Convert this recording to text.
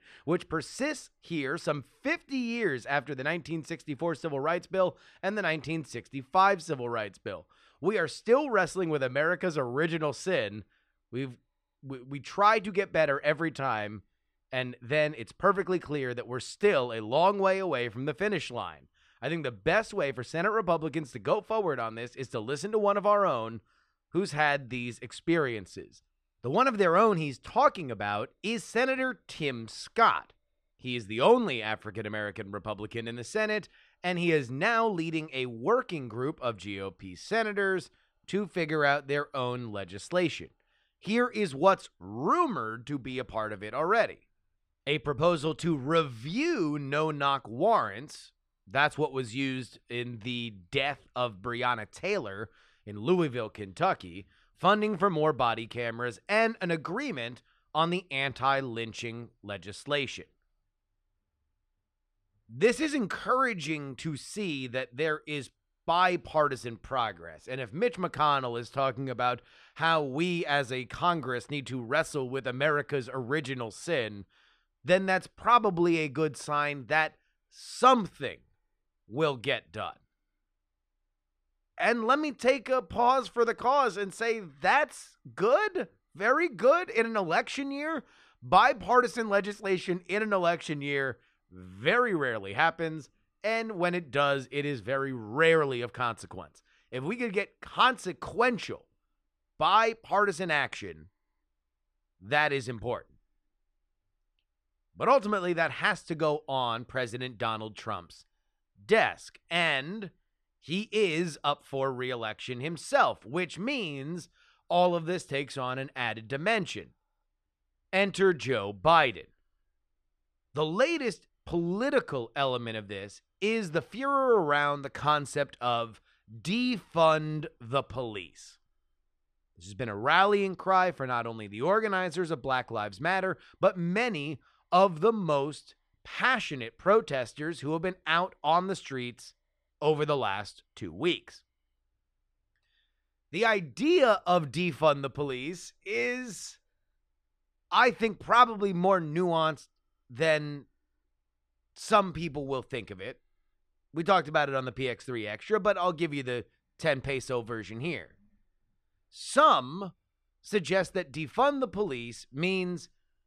which persists here some 50 years after the 1964 civil rights bill and the 1965 civil rights bill we are still wrestling with america's original sin we've we, we tried to get better every time and then it's perfectly clear that we're still a long way away from the finish line. I think the best way for Senate Republicans to go forward on this is to listen to one of our own who's had these experiences. The one of their own he's talking about is Senator Tim Scott. He is the only African American Republican in the Senate, and he is now leading a working group of GOP senators to figure out their own legislation. Here is what's rumored to be a part of it already a proposal to review no-knock warrants that's what was used in the death of Brianna Taylor in Louisville, Kentucky, funding for more body cameras and an agreement on the anti-lynching legislation. This is encouraging to see that there is bipartisan progress. And if Mitch McConnell is talking about how we as a Congress need to wrestle with America's original sin, then that's probably a good sign that something will get done. And let me take a pause for the cause and say that's good, very good in an election year. Bipartisan legislation in an election year very rarely happens. And when it does, it is very rarely of consequence. If we could get consequential bipartisan action, that is important. But ultimately, that has to go on President Donald Trump's desk. And he is up for reelection himself, which means all of this takes on an added dimension. Enter Joe Biden. The latest political element of this is the furor around the concept of defund the police. This has been a rallying cry for not only the organizers of Black Lives Matter, but many. Of the most passionate protesters who have been out on the streets over the last two weeks. The idea of defund the police is, I think, probably more nuanced than some people will think of it. We talked about it on the PX3 Extra, but I'll give you the 10 peso version here. Some suggest that defund the police means.